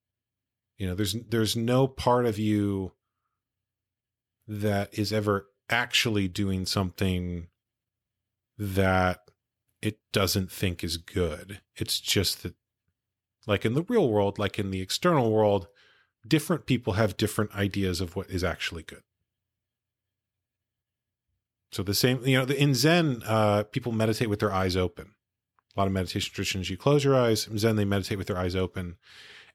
you know there's there's no part of you that is ever actually doing something that it doesn't think is good it's just that like in the real world, like in the external world, different people have different ideas of what is actually good. So the same, you know, in Zen, uh, people meditate with their eyes open. A lot of meditation traditions, you close your eyes. In Zen, they meditate with their eyes open.